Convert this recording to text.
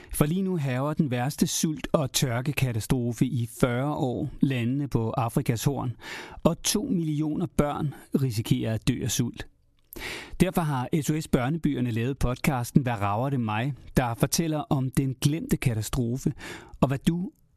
For lige nu hæver den værste sult- og tørkekatastrofe i 40 år landene på Afrikas horn, og to millioner børn risikerer at dø af sult. Derfor har SOS børnebyerne lavet podcasten Hvad rager det mig, der fortæller om den glemte katastrofe, og hvad du